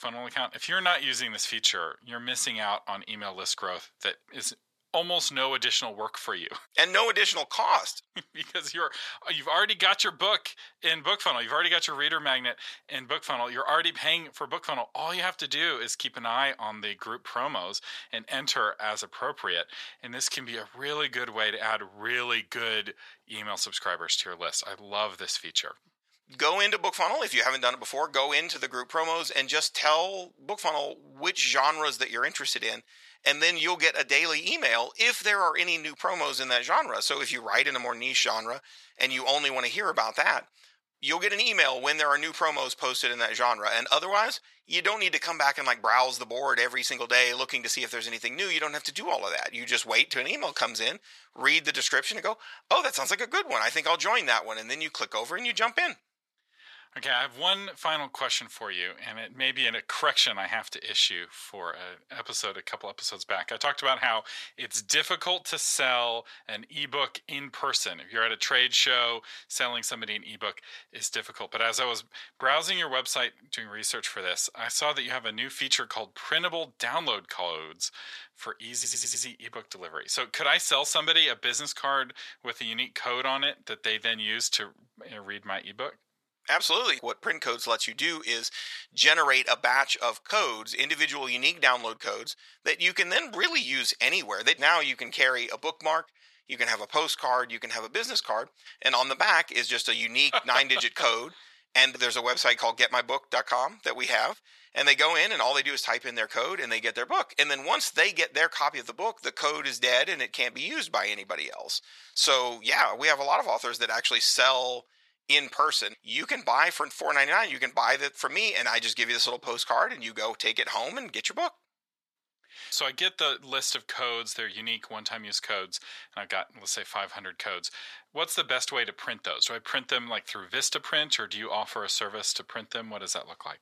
funnel account. If you're not using this feature, you're missing out on email list growth that isn't. Almost no additional work for you. And no additional cost because you're you've already got your book in BookFunnel. You've already got your reader magnet in book funnel. You're already paying for book funnel. All you have to do is keep an eye on the group promos and enter as appropriate. And this can be a really good way to add really good email subscribers to your list. I love this feature. Go into BookFunnel. If you haven't done it before, go into the group promos and just tell book funnel which genres that you're interested in. And then you'll get a daily email if there are any new promos in that genre. So if you write in a more niche genre and you only want to hear about that, you'll get an email when there are new promos posted in that genre. And otherwise you don't need to come back and like browse the board every single day looking to see if there's anything new. You don't have to do all of that. You just wait till an email comes in, read the description and go, Oh, that sounds like a good one. I think I'll join that one. And then you click over and you jump in. Okay, I have one final question for you, and it may be in a correction I have to issue for an episode a couple episodes back. I talked about how it's difficult to sell an ebook in person. If you're at a trade show, selling somebody an ebook is difficult. But as I was browsing your website doing research for this, I saw that you have a new feature called printable download codes for easy ebook delivery. So could I sell somebody a business card with a unique code on it that they then use to read my ebook? Absolutely. What print codes lets you do is generate a batch of codes, individual unique download codes that you can then really use anywhere. That now you can carry a bookmark, you can have a postcard, you can have a business card. And on the back is just a unique nine digit code. And there's a website called getmybook.com that we have. And they go in and all they do is type in their code and they get their book. And then once they get their copy of the book, the code is dead and it can't be used by anybody else. So yeah, we have a lot of authors that actually sell. In person, you can buy for four ninety nine. You can buy that from me, and I just give you this little postcard, and you go take it home and get your book. So I get the list of codes. They're unique one time use codes, and I've got let's say five hundred codes. What's the best way to print those? Do I print them like through Vista Print, or do you offer a service to print them? What does that look